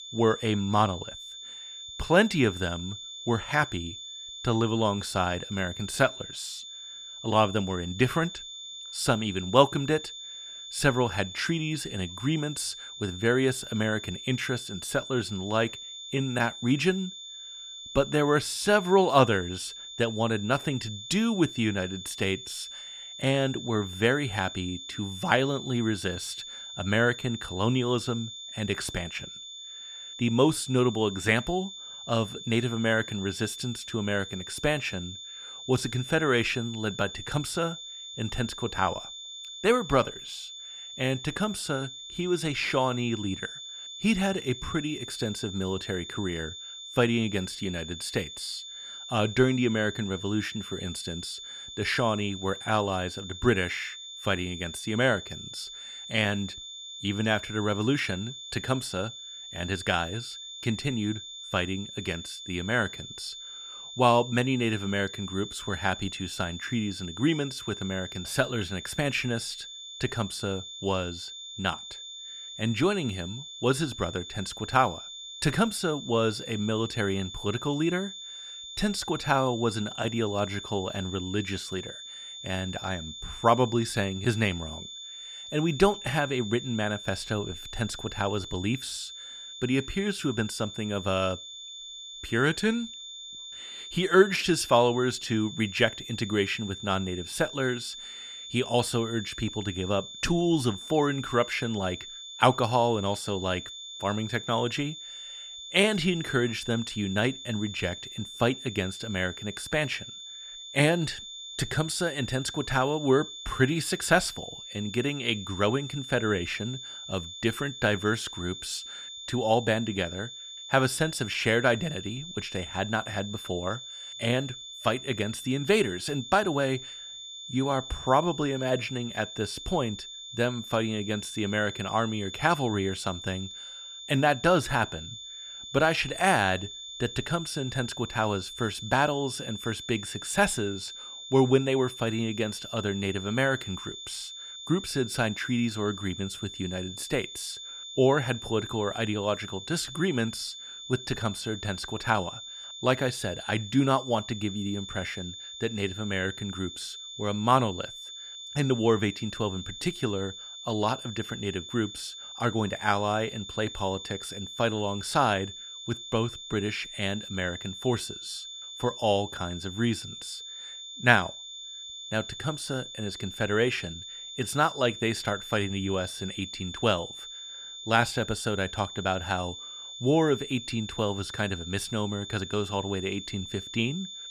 were a monolith. Plenty of them were happy to live alongside American settlers. A lot of them were indifferent, some even welcomed it. Several had treaties and agreements with various American interests and settlers and the like in that region but there were several others that wanted nothing to do with the united states and were very happy to violently resist american colonialism and expansion the most notable example of native american resistance to american expansion was the confederation led by tecumseh and tenskwatawa. they were brothers and tecumseh he was a shawnee leader he'd had a pretty extensive military career. Fighting against the United States. Uh, during the American Revolution, for instance, the Shawnee were allies of the British fighting against the Americans. And even after the Revolution, Tecumseh and his guys continued fighting against the Americans. While many Native American groups were happy to sign treaties and agreements with American settlers and expansionists, Tecumseh was not. And joining him was his brother Tenskwatawa. Tecumseh was a military and political leader. Tenskwatawa was an ideological and religious leader, and I am probably saying his name wrong. And we don't have a written manifesto of Tenskwatawa's beliefs, but he appears to have been something of a Puritan. He urged his followers to reject integration with non native settlers. He also urged people to give up tools of foreign corruption like alcohol and also like farming technology. And he encouraged them to unite and reject and fight against American expansion. And Tecumseh and Tenskwatawa were pretty successful in getting a growing confederation of different diverse groups to all band together, have a sense of shared identity, which they had not had before, and fight against the invaders. And by the way, you are probably imagining at this point them fighting against the American army or cavalry or something, and that does happen but i should add that tecumseh and tenskwatawa's first battles and first big successes were when they were fighting against other native american groups. groups that had signed treaties or agreements with the united states or had political or ideological disagreements with tecumseh and tenskwatawa. like i said, i do not want to give you the impression that native american groups were a monolith. in the war of 1812 in particular, a lot of different native groups are going to ally and play politics and fight alongside. With both British and American forces for all kinds of reasons. Now, now Tecumseh and his confederation—it's not like they start fighting the U.S. in 1812. Last episode, I talked about how War of 1812 is kind of a misnomer because it goes all the way to